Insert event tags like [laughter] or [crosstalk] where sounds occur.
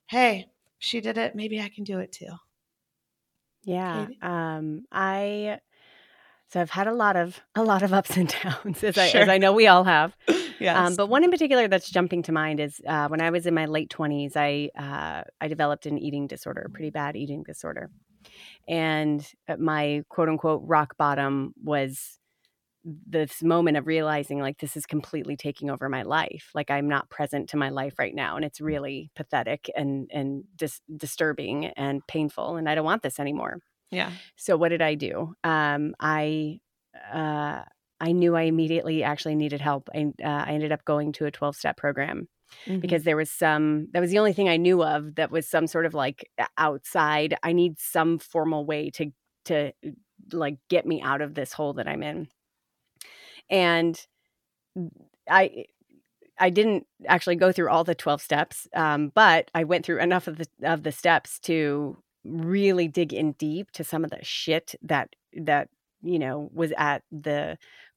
hey she did it maybe i can do it too yeah um, i so i've had a lot of a lot of ups and downs as sure. i as i know we all have [clears throat] yes. um, but one in particular that's jumping to mind is uh, when i was in my late 20s i uh, i developed an eating disorder a pretty bad eating disorder and my quote unquote rock bottom was this moment of realizing, like, this is completely taking over my life. Like, I'm not present to my life right now. And it's really pathetic and just dis- disturbing and painful. And I don't want this anymore. Yeah. So, what did I do? Um, I, uh, I knew I immediately actually needed help. I, uh, I ended up going to a 12 step program. Mm-hmm. Because there was some, that was the only thing I knew of that was some sort of like outside. I need some formal way to, to like get me out of this hole that I'm in. And I, I didn't actually go through all the 12 steps, um, but I went through enough of the, of the steps to really dig in deep to some of the shit that, that, you know, was at the